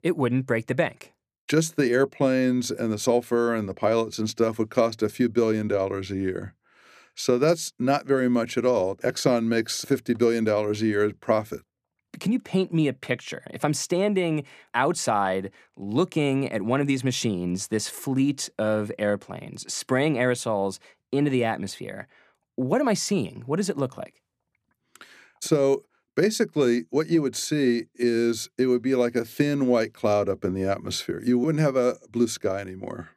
it wouldn't break the bank just the airplanes and the sulfur and the pilots and stuff would cost a few billion dollars a year so that's not very much at all exxon makes 50 billion dollars a year as profit can you paint me a picture if i'm standing outside looking at one of these machines this fleet of airplanes spraying aerosols into the atmosphere what am i seeing what does it look like so Basically, what you would see is it would be like a thin white cloud up in the atmosphere. You wouldn't have a blue sky anymore.